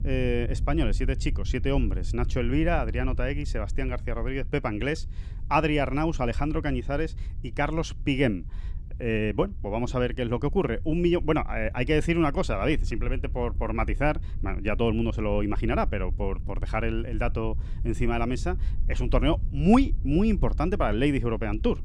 eh, españoles, siete chicos, siete hombres, Nacho Elvira, Adriano Taegui, Sebastián García Rodríguez, Pepa Anglés, Adri Arnaus, Alejandro Cañizares y Carlos Piguem. Eh, bueno, pues vamos a ver qué es lo que ocurre un millón, bueno, eh, hay que decir una cosa David simplemente por, por matizar, bueno, ya todo el mundo se lo imaginará, pero por, por dejar el, el dato encima de la mesa es un torneo muy, muy importante para el Ladies European Tour,